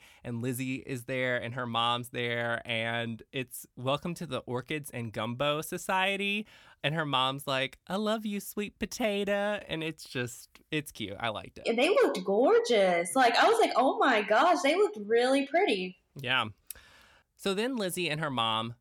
And Lizzie is there, and her mom's there, and it's Welcome to the Orchids and Gumbo Society. And her mom's like, "I love you, sweet potato," and it's just it's cute. I liked it. And they looked gorgeous. Like I was like, "Oh my gosh, they looked really pretty." Yeah. So then, Lizzie and her mom